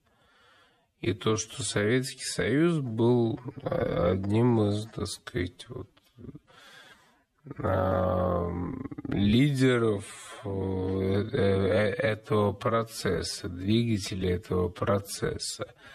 и то, что Советский Союз был одним из, так сказать, вот. Лидеров этого процесса, двигателей этого процесса.